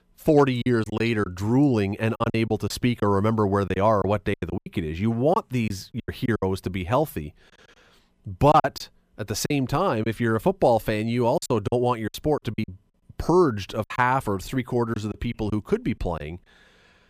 40 years later drooling and unable to speak or remember where they are or what day of the week it is. You want these your heroes to be healthy. But at the same time, if you're a football fan, you also don't want your sport to be Purged of half or three quarters of the people who could be playing.